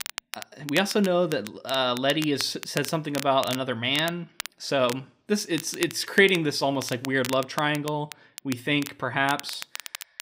uh, we also know that uh, Letty has said something about another man. So this it's it's creating this almost like weird love triangle. We think perhaps